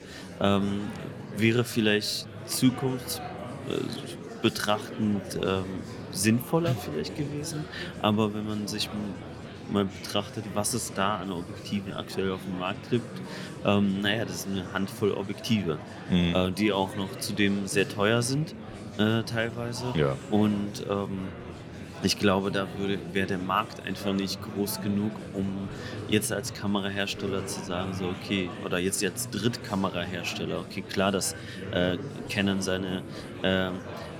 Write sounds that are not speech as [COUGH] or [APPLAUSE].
Ähm, wäre vielleicht zukunftsbetrachtend ähm, sinnvoller [LAUGHS] vielleicht gewesen, aber wenn man sich mal betrachtet, was es da an Objektiven aktuell auf dem Markt gibt, ähm, naja, das ist eine Handvoll Objektive, mhm. äh, die auch noch zudem sehr teuer sind. Äh, teilweise ja. und ähm, ich glaube, da wäre der Markt einfach nicht groß genug, um jetzt als Kamerahersteller zu sagen, so okay, oder jetzt als Drittkamerahersteller, okay, klar, dass äh, Canon seine